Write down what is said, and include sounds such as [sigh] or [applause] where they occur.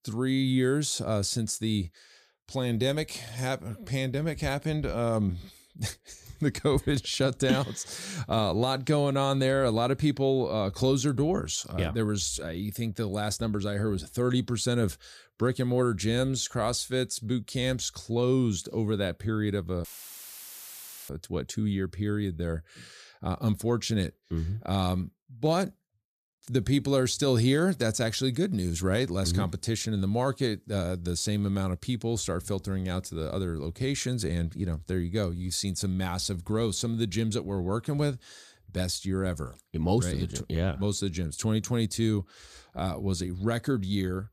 three years uh, since the hap- pandemic happened. Um, [laughs] The COVID shutdowns. [laughs] uh, a lot going on there. A lot of people uh, close their doors. Uh, yeah. There was, I uh, think the last numbers I heard was 30% of brick and mortar gyms, CrossFit's, boot camps closed over that period of a, what, two year period there. Uh, unfortunate. Mm-hmm. Um, but The people are still here. That's actually good news, right? Less Mm -hmm. competition in the market. Uh, The same amount of people start filtering out to the other locations. And, you know, there you go. You've seen some massive growth. Some of the gyms that we're working with, best year ever. Most of the gyms. Yeah. Most of the gyms. 2022 uh, was a record year